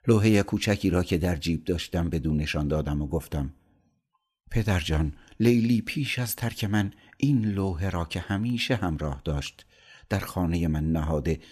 لوحه کوچکی را که در جیب داشتم بدون نشان دادم و گفتم پدرجان لیلی پیش از ترک من این لوحه را که همیشه همراه داشت در خانه من نهاده